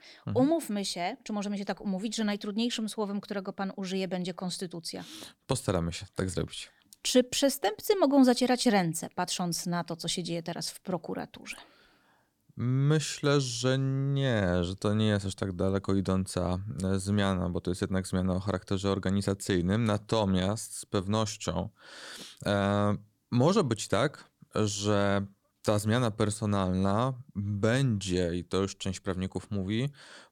Umówmy się, czy możemy się tak umówić, że najtrudniejszym słowem, którego pan użyje, będzie konstytucja. Postaramy się tak zrobić. Czy przestępcy mogą zacierać ręce, patrząc na to, co się dzieje teraz w prokuraturze? Myślę, że nie, że to nie jest aż tak daleko idąca zmiana, bo to jest jednak zmiana o charakterze organizacyjnym. Natomiast z pewnością e, może być tak, że ta zmiana personalna będzie, i to już część prawników mówi,